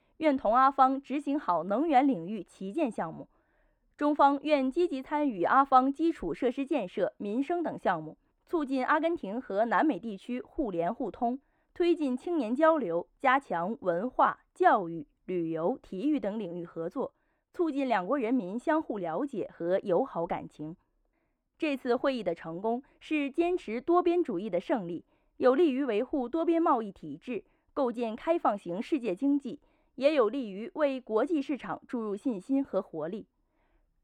，愿同阿方执行好能源领域旗舰项目。中方愿积极参与阿方基础设施建设、民生等项目，促进阿根廷和南美地区互联互通，推进青年交流，加强文化、教育、旅游、体育等领域合作，促进两国人民相互了解和友好感情。这次会议的成功是坚持多边主义的胜利，有利于维护多边贸易体制，构建开放型世界经济，也有利于为国际市场注入信心和活力。